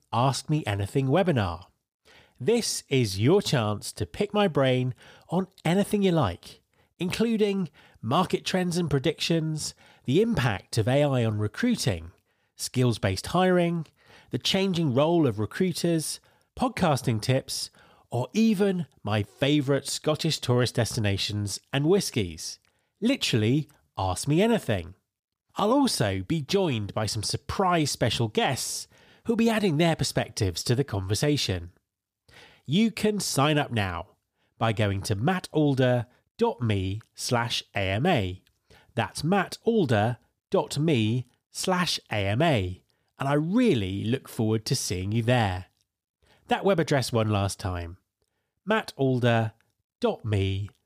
Ask Me Anything webinar. This is your chance to pick my brain on anything you like, including market trends and predictions, the impact of AI on recruiting, skills based hiring, the changing role of recruiters, podcasting tips, or even my favorite scottish tourist destinations and whiskies. Literally, ask me anything. I'll also be joined by some surprise special guests who'll be adding their perspectives to the conversation. You can sign up now by going to slash ama That's mattolder.me/ama and i really look forward to seeing you there that web address one last time